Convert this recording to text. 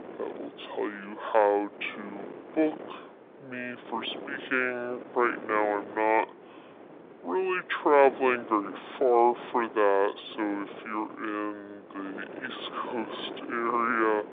that will tell you how to book me for speaking right now i'm not really traveling very far for that so if you're in the east coast area